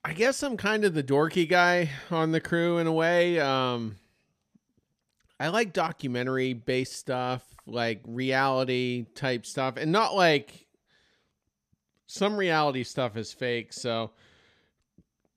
i guess i'm kind of the dorky guy on the crew in a way um i like documentary based stuff like reality type stuff and not like some reality stuff is fake so